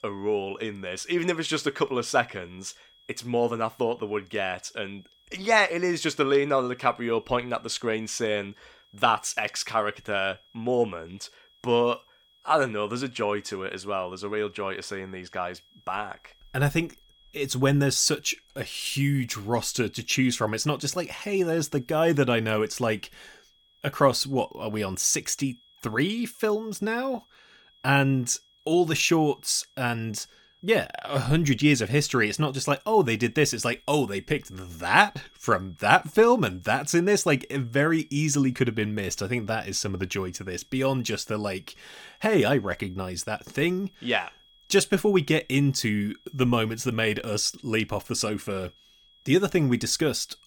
a role in this. Even if it's just a couple of seconds, it's more than I thought they would get. And yeah, it is just a Leonardo DiCaprio pointing at the screen saying that's X character moment. But I don't know. There's a joy to it as well. There's a real joy to seeing these guys back. And I think it's when there's such a huge roster to choose from. It's not just like, hey, there's the guy that I know. It's like across, what, are we on 63 films now? And all the shorts and. Yeah, a hundred years of history. It's not just like, oh, they did this, it's like, oh, they picked that from that film and that's in this. Like it very easily could have been missed. I think that is some of the joy to this, beyond just the like, hey, I recognise that thing. Yeah. Just before we get into the moments that made us leap off the sofa, the other thing we discussed